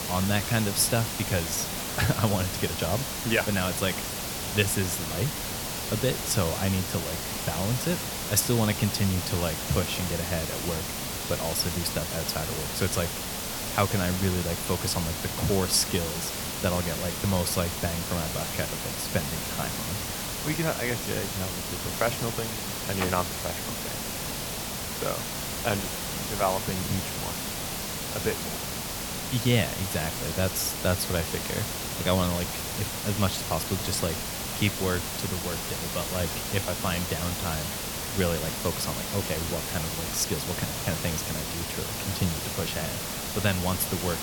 on that kind of stuff because. I wanted to get a job. Yeah. But now it's like, this is life a bit. So I need to like balance it. I still want to continue to like push and get ahead at work, but also do stuff outside of work. So it's like, how can I really like focus on like the core skills that I'll get like the most like bang for my buck out of like spending time on? Well, you can, have, I guess, yeah, you can have like your professional things and your non professional things. So I'm just developing each one a bit more. Yeah, exactly. That's that's what I figure. Like I want to like if as much as possible just like keep work to the work day, but like if I find downtime, really like focus on like okay, what kind of like skills, what kind of, what kind of things can I do to really continue to push ahead. But then once the